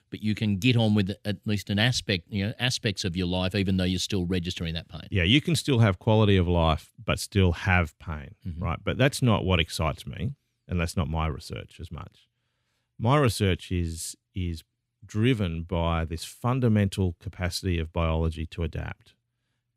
But you can get on with at least an aspect, you know, aspects of your life, even though you're still registering that pain. Yeah, you can still have quality of life, but still have pain, mm-hmm. right? But that's not what excites me. And that's not my research as much. My research is, is driven by this fundamental capacity of biology to adapt.